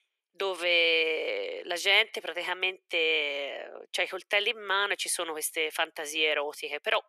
dove la gente praticamente ha cioè, i coltelli in mano e ci sono queste fantasie erotiche. Però